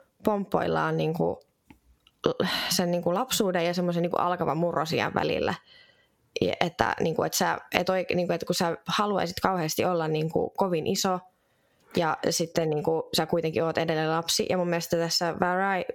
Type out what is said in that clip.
pompoillaan. Niin sen niin kuin lapsuuden ja semmoisen niin kuin alkavan murrosien välillä. Ja, että, niin kuin, että, sä, et oikein, niin kuin, että kun sä haluaisit kauheasti olla niin kuin, kovin iso ja sitten niin kuin, sä kuitenkin oot edelleen lapsi. Ja mun mielestä tässä